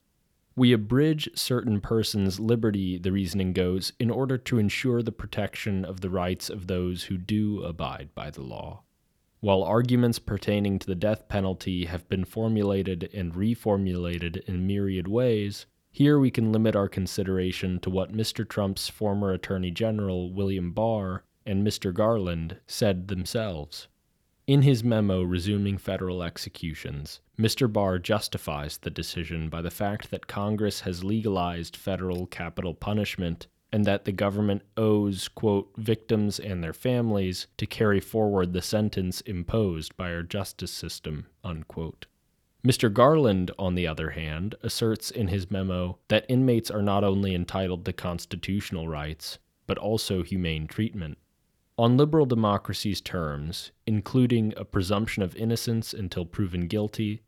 We abridge certain persons' liberty, the reasoning goes, in order to ensure the protection of the rights of those who do abide by the law. While arguments pertaining to the death penalty have been formulated and reformulated in myriad ways, here we can limit our consideration to what Mr. Trump's former Attorney General, William Barr, and Mr. Garland said themselves. In his memo Resuming Federal Executions, Mr. Barr justifies the decision by the fact that Congress has legalized federal capital punishment and that the government owes, quote, "victims and their families to carry forward the sentence imposed by our justice system." Unquote. Mr. Garland, on the other hand, asserts in his memo that inmates are not only entitled to constitutional rights but also humane treatment. On liberal democracy's terms, including a presumption of innocence until proven guilty